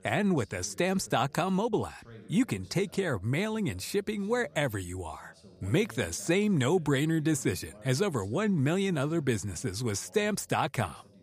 And with the Stamps.com mobile app, you can take care of mailing and shipping wherever you are. Make the same no brainer decision as over 1 million other businesses with Stamps.com.